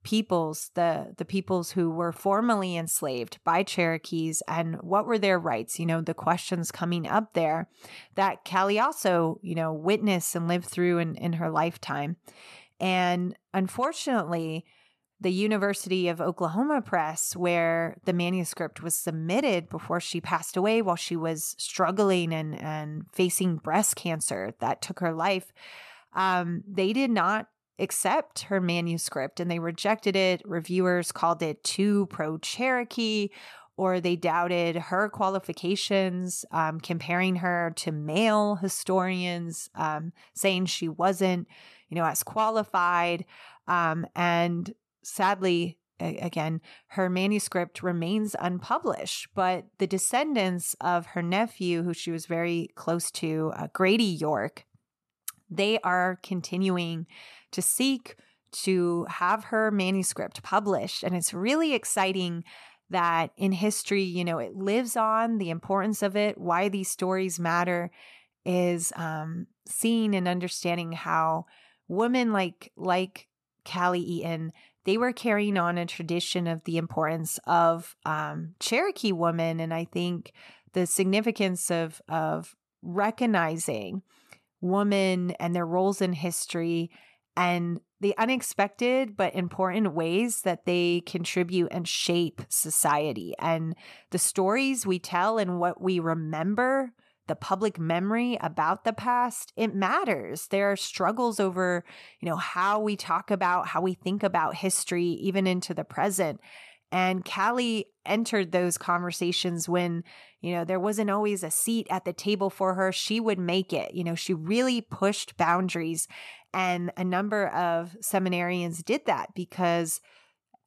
peoples, the, the peoples who were formerly enslaved by Cherokees, and what were their rights, you know, the questions coming up there that Callie also, you know, witnessed and lived through in, in her lifetime. And unfortunately, the University of Oklahoma Press, where the manuscript was submitted before she passed away while she was struggling and, and facing breast cancer that took her life, um, they did not accept her manuscript and they rejected it. Reviewers called it too pro Cherokee, or they doubted her qualifications, um, comparing her to male historians, um, saying she wasn't, you know, as qualified um, and. Sadly, again, her manuscript remains unpublished. But the descendants of her nephew, who she was very close to, uh, Grady York, they are continuing to seek to have her manuscript published. And it's really exciting that in history, you know, it lives on. The importance of it, why these stories matter, is um, seen and understanding how women like like Callie Eaton. They were carrying on a tradition of the importance of um, Cherokee women. And I think the significance of, of recognizing women and their roles in history and the unexpected but important ways that they contribute and shape society and the stories we tell and what we remember. The public memory about the past, it matters. There are struggles over, you know, how we talk about, how we think about history, even into the present. And Callie entered those conversations when, you know, there wasn't always a seat at the table for her. She would make it. You know, she really pushed boundaries. And a number of seminarians did that because.